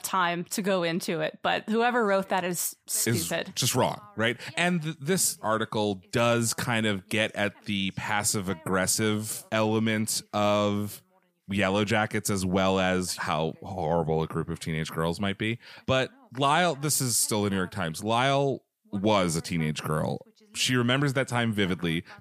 time to go into it, but whoever wrote that is stupid. Is just wrong, right? And th- this article does kind of get at the passive aggressive element of. Yellow Jackets, as well as how horrible a group of teenage girls might be, but Lyle, this is still the New York Times. Lyle was a teenage girl. She remembers that time vividly,